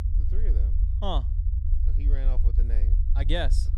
the three of them. Huh. So he ran off with the name. I guess.